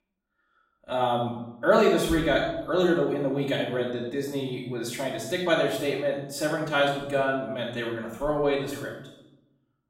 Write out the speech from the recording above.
Um, earlier this week, I, earlier in the week, I had read that Disney was trying to stick by their statement. Severing ties with Gunn meant they were going to throw away the script. Uh,